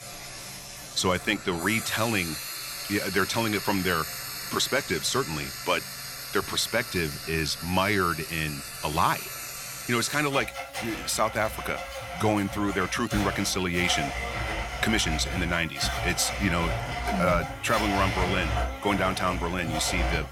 So I think the retelling, yeah, they're telling it from their Perspective certainly, but their perspective is mired in a lie. You know, it's kind of like South Africa going through their Truth and Reconciliation Commissions in the '90s. It's you know mm-hmm. uh, traveling around Berlin, going downtown Berlin. You see the